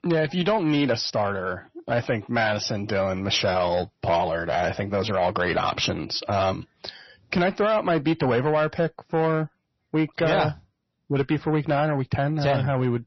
Yeah, if you don't need a starter, I think madison dylan. Michelle pollard. I think those are all great options. Um, Can I throw out my beat the waiver wire pick for? week, uh yeah. Would it be for week nine or week ten, ten. Uh, how we would